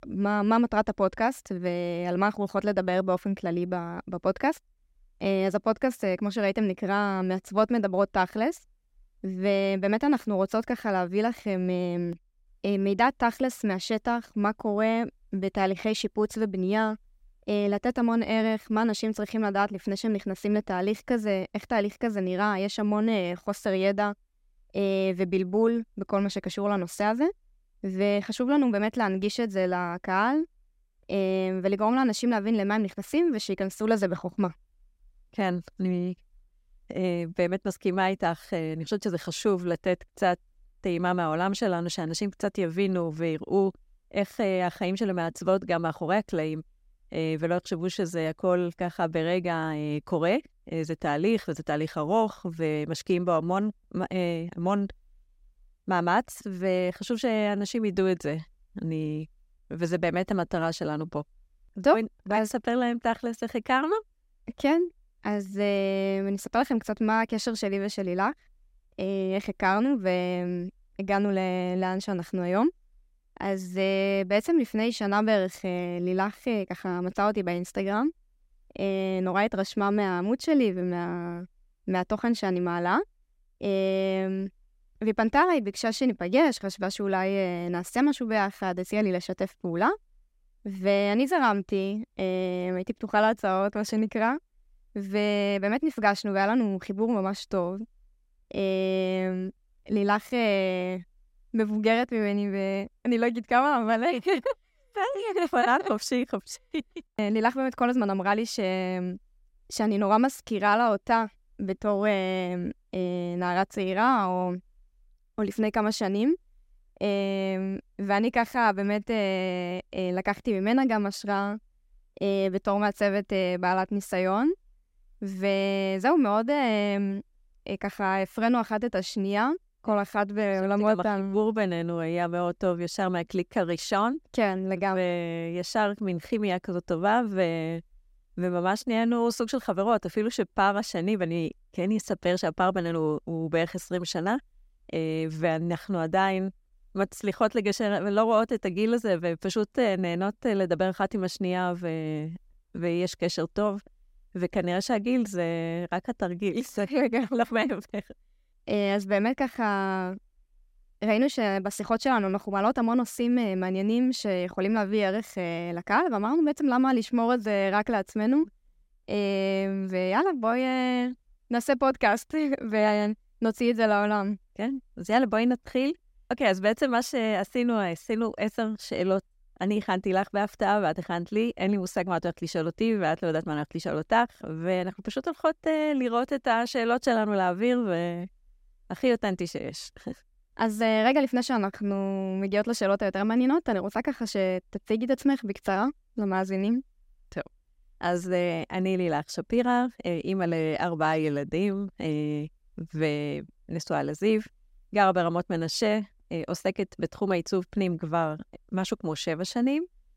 מה, מה מטרת הפודקאסט ועל מה אנחנו הולכות לדבר באופן כללי בפודקאסט. אז הפודקאסט, כמו שראיתם, נקרא מעצבות מדברות תכלס, ובאמת אנחנו רוצות ככה להביא לכם מידע תכלס מהשטח, מה קורה בתהליכי שיפוץ ובנייה. Uh, לתת המון ערך, מה אנשים צריכים לדעת לפני שהם נכנסים לתהליך כזה, איך תהליך כזה נראה, יש המון uh, חוסר ידע uh, ובלבול בכל מה שקשור לנושא הזה, וחשוב לנו באמת להנגיש את זה לקהל, uh, ולגרום לאנשים להבין למה הם נכנסים, ושיכנסו לזה בחוכמה. כן, אני uh, באמת מסכימה איתך, uh, אני חושבת שזה חשוב לתת קצת טעימה מהעולם שלנו, שאנשים קצת יבינו ויראו איך uh, החיים שלהם מעצבות גם מאחורי הקלעים. ולא uh, יחשבו שזה הכל ככה ברגע uh, קורה. Uh, זה תהליך, וזה תהליך ארוך, ומשקיעים בו המון, uh, המון מאמץ, וחשוב שאנשים ידעו את זה. אני... וזה באמת המטרה שלנו פה. טוב, בואי ואז... נספר להם תכלס איך הכרנו. כן, אז uh, אני אספר לכם קצת מה הקשר שלי ושל הילה, איך הכרנו והגענו ל- לאן שאנחנו היום. אז eh, בעצם לפני שנה בערך eh, לילך eh, ככה מצא אותי באינסטגרם, eh, נורא התרשמה מהעמוד שלי ומהתוכן ומה, שאני מעלה. Eh, והיא פנתה אליי, ביקשה שניפגש, חשבה שאולי eh, נעשה משהו ביחד, הציעה לי לשתף פעולה. ואני זרמתי, eh, הייתי פתוחה להצעות, מה שנקרא, ובאמת נפגשנו, והיה לנו חיבור ממש טוב. Eh, לילך... Eh, מבוגרת ממני, ואני לא אגיד כמה, אבל... חופשי, חופשי. לילך באמת כל הזמן אמרה לי שאני נורא מזכירה לה אותה בתור נערה צעירה, או לפני כמה שנים. ואני ככה באמת לקחתי ממנה גם השראה בתור מעצבת בעלת ניסיון. וזהו, מאוד ככה הפרנו אחת את השנייה. כל אחת בעולמות פעמים. גם החיבור בינינו היה מאוד טוב, ישר מהקליק הראשון. כן, לגמרי. וישר מין כימיה כזאת טובה, ו- וממש נהיינו סוג של חברות, אפילו שפער השני, ואני כן אספר שהפער בינינו הוא בערך 20 שנה, ואנחנו עדיין מצליחות לגשר, ולא רואות את הגיל הזה, ופשוט נהנות לדבר אחת עם השנייה, ו- ויש קשר טוב. וכנראה שהגיל זה רק התרגיל. גיל. לך מה? אז באמת ככה, ראינו שבשיחות שלנו אנחנו מעלות המון נושאים מעניינים שיכולים להביא ערך לקהל, ואמרנו בעצם למה לשמור את זה רק לעצמנו. ויאללה, בואי נעשה פודקאסט ונוציא את זה לעולם. כן, אז יאללה, בואי נתחיל. אוקיי, אז בעצם מה שעשינו, עשינו עשר שאלות. אני הכנתי לך בהפתעה ואת הכנת לי, אין לי מושג מה את הולכת לשאול אותי ואת לא יודעת מה אני הולך לשאול אותך, ואנחנו פשוט הולכות לראות את השאלות שלנו לאוויר, ו... הכי אותנטי שיש. אז רגע לפני שאנחנו מגיעות לשאלות היותר מעניינות, אני רוצה ככה שתציגי את עצמך בקצרה למאזינים. טוב. אז אני לילך שפירא, אימא לארבעה ילדים ונשואה לזיו, גרה ברמות מנשה, עוסקת בתחום העיצוב פנים כבר משהו כמו שבע שנים.